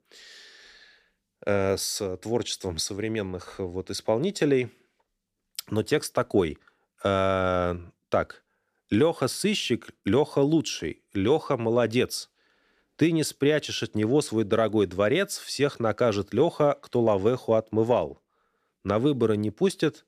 с творчеством современных вот исполнителей, но текст такой: э, так Леха сыщик, Леха лучший, Леха молодец. Ты не спрячешь от него свой дорогой дворец, всех накажет Леха, кто Лавеху отмывал. На выборы не пустят,